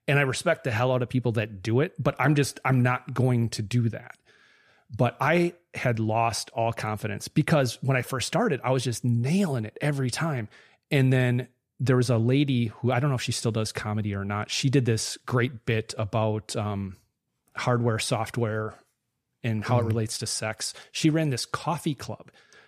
And I respect the hell out of people that do it, but I'm just I'm not going to do that. But I had lost all confidence because when I first started, I was just nailing it every time. And then there was a lady who I don't know if she still does comedy or not. She did this great bit about um, hardware, software, and how mm-hmm. it relates to sex. She ran this coffee club